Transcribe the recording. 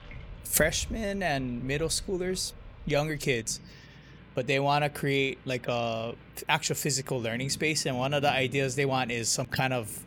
freshmen and middle schoolers, younger kids, but they want to create like a actual physical learning space. And one of the ideas they want is some kind of